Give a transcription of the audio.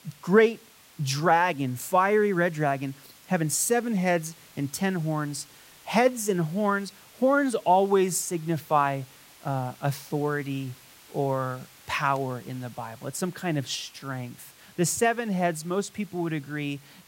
great dragon, fiery red dragon, having seven heads and ten horns. Heads and horns, horns always signify uh, authority or power in the Bible. It's some kind of strength. The seven heads, most people would agree